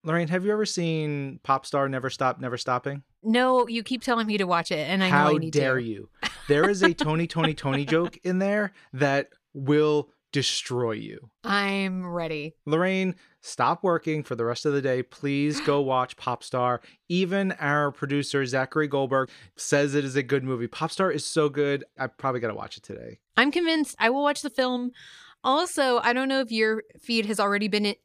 Lorraine, have you ever seen Popstar Never Stop, Never Stopping? No, you keep telling me to watch it. And I How know How dare to. you! There is a Tony, Tony, Tony joke in there that will destroy you. I'm ready. Lorraine, stop working for the rest of the day. Please go watch Popstar. Even our producer, Zachary Goldberg, says it is a good movie. Popstar is so good. I probably got to watch it today. I'm convinced I will watch the film. Also, I don't know if your feed has already been